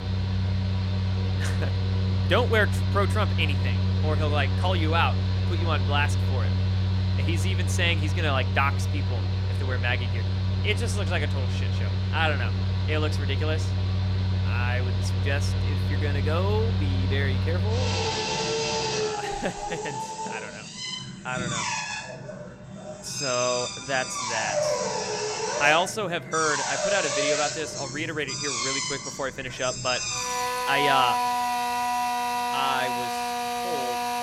don't wear tr- pro Trump anything, or he'll like call you out and put you on blast for it. And he's even saying he's gonna like dox people if they wear Maggie gear. It just looks like a total shit show. I don't know. It looks ridiculous. I would suggest if you're gonna go, be very careful. Uh, and I don't know. I don't know. So that's that i also have heard i put out a video about this i'll reiterate it here really quick before i finish up but i uh i was told